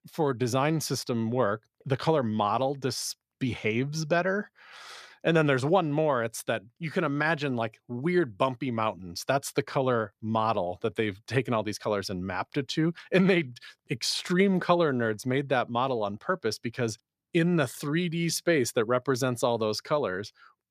for design system work, the color model display. Behaves better. And then there's one more. It's that you can imagine like weird bumpy mountains. That's the color model that they've taken all these colors and mapped it to. And they, extreme color nerds, made that model on purpose because in the 3D space that represents all those colors